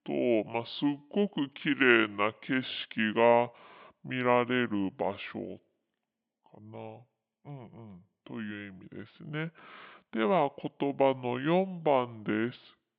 と、まあ、すっごくきれいな景色が見られる場所かなうんうんという意味ですねでは言葉の4番です